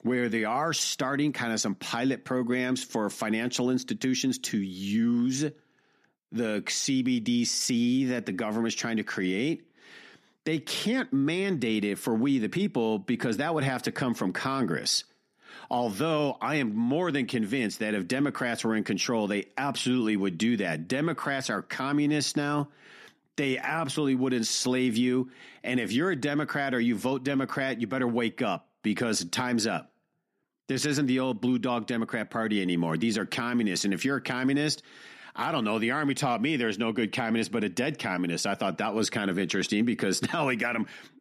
where they are starting kind of some pilot programs for financial institutions to use the cbdc that the government is trying to create they can't mandate it for we the people because that would have to come from congress although i am more than convinced that if democrats were in control they absolutely would do that democrats are communists now they absolutely would enslave you. And if you're a Democrat or you vote Democrat, you better wake up because time's up. This isn't the old blue dog Democrat party anymore. These are communists. And if you're a communist, I don't know. The army taught me there's no good communist, but a dead communist. I thought that was kind of interesting because now we got them